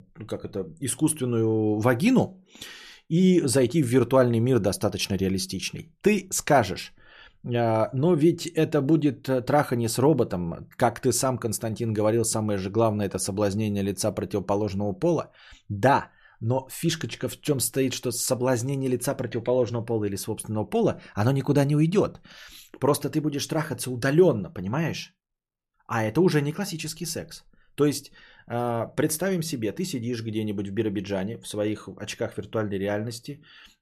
как это искусственную вагину и зайти в виртуальный мир достаточно реалистичный ты скажешь э, но ведь это будет трахание с роботом как ты сам Константин говорил самое же главное это соблазнение лица противоположного пола да но фишка в чем стоит что соблазнение лица противоположного пола или собственного пола оно никуда не уйдет. Просто ты будешь трахаться удаленно, понимаешь? А это уже не классический секс. То есть, представим себе, ты сидишь где-нибудь в Биробиджане, в своих очках виртуальной реальности,